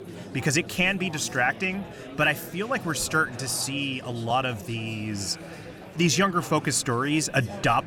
because it can be distracting, but I feel like we're starting to see a lot of these. These younger-focused stories